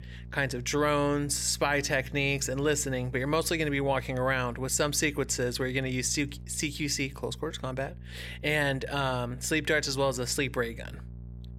kinds of drones, spy techniques, and listening. But you're mostly going to be walking around with some sequences where you're going to use CQC close quarters combat and um, sleep darts as well as a sleep ray gun.